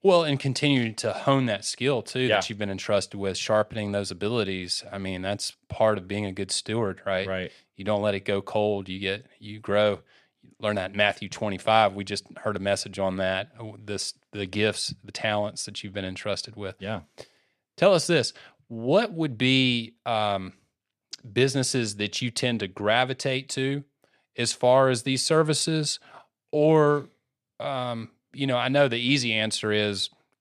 well, and continuing to hone that skill too yeah. that you've been entrusted with sharpening those abilities. I mean, that's part of being a good steward, right? Right. You don't let it go cold. You get you grow. You learn that in Matthew twenty five. We just heard a message on that. This the gifts, the talents that you've been entrusted with. Yeah. Tell us this: what would be um, businesses that you tend to gravitate to, as far as these services, or? Um, you know i know the easy answer is